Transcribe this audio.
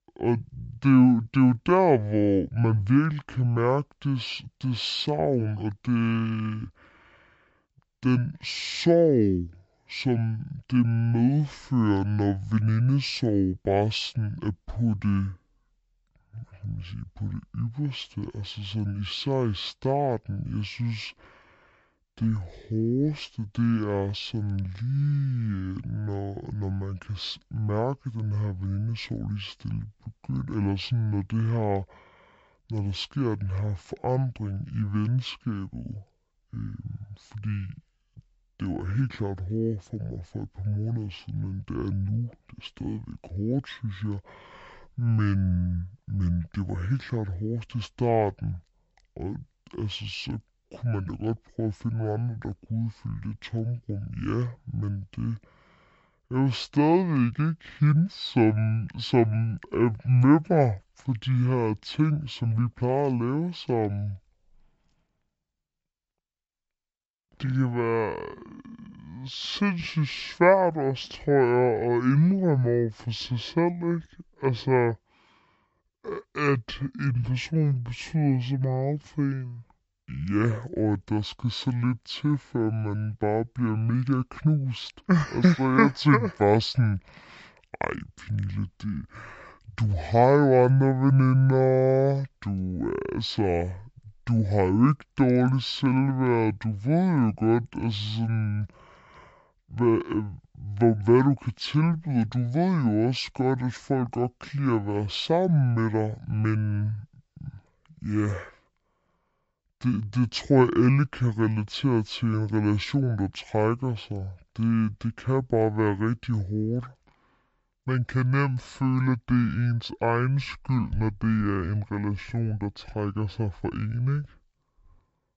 Og det er, jo, det er jo, der, hvor man virkelig kan mærke det, det savn og det, den sorg, som det medfører, når venindesorg bare sådan er på det kan man sige, på det ypperste, altså sådan især i starten. Jeg synes, det hårdeste, det er sådan lige, når, når man kan mærke at den her venindesorg lige stille begynd. eller sådan når det her, når der sker den her forandring i venskabet, øhm, fordi det var helt klart hårdt for mig for et par måneder siden end det er nu. Det er stadigvæk hårdt, synes jeg. Men, men det var helt klart hårdt i starten. Og altså, så kunne man da godt prøve at finde nogle andre, der kunne udfylde det tomrum. Ja, men det er jo stadigvæk ikke hende, som, som er med mig på de her ting, som vi plejer at lave sammen det kan være sindssygt svært også, tror jeg, at indrømme over for sig selv, ikke? Altså, at en person betyder så meget for en. Ja, og der skal så lidt til, før man bare bliver mega knust. altså, jeg tænkte bare sådan, ej, Pernille, det... du har jo andre veninder, du, altså, du har jo ikke dårligt selvværd, du ved jo godt, altså sådan, hvad, hvad, du kan tilbyde, du ved jo også godt, at folk godt kan lide at være sammen med dig, men ja, det, det tror jeg, alle kan relatere til en relation, der trækker sig. det, det kan bare være rigtig hårdt man kan nemt føle, at det er ens egen skyld, når det er en relation, der trækker sig fra en, ikke?